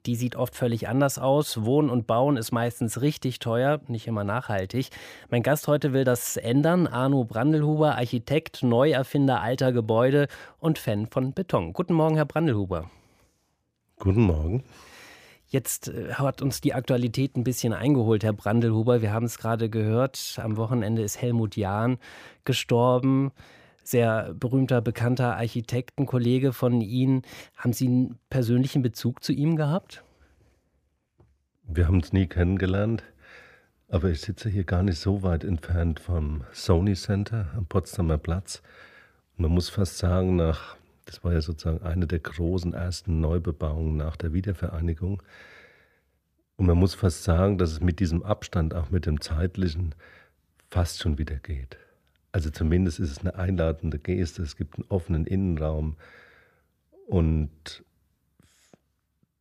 die sieht oft völlig anders aus. Wohnen und Bauen ist meistens richtig teuer, nicht immer nachhaltig. Mein Gast heute will das ändern: Arno Brandelhuber, Architekt, Neuerfinder alter Gebäude und Fan von Beton. Guten Morgen, Herr Brandelhuber. Guten Morgen. Jetzt hat uns die Aktualität ein bisschen eingeholt, Herr Brandelhuber. Wir haben es gerade gehört: Am Wochenende ist Helmut Jahn gestorben. Sehr berühmter, bekannter Architektenkollege von Ihnen. Haben Sie einen persönlichen Bezug zu ihm gehabt? Wir haben es nie kennengelernt, aber ich sitze hier gar nicht so weit entfernt vom Sony Center am Potsdamer Platz. Man muss fast sagen nach. Das war ja sozusagen eine der großen ersten Neubebauungen nach der Wiedervereinigung. Und man muss fast sagen, dass es mit diesem Abstand, auch mit dem zeitlichen, fast schon wieder geht. Also zumindest ist es eine einladende Geste, es gibt einen offenen Innenraum und